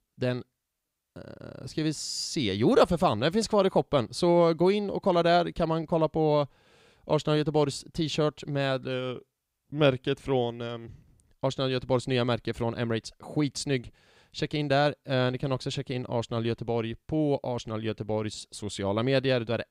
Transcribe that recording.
den... Uh, ska vi se? Joda, för fan, den finns kvar i shoppen! Så gå in och kolla där, kan man kolla på Arsenal Göteborgs t-shirt med uh, märket från... Um, Arsenal Göteborgs nya märke från Emirates, skitsnygg! checka in där. Ni kan också checka in Arsenal Göteborg på Arsenal Göteborgs sociala medier. Då är det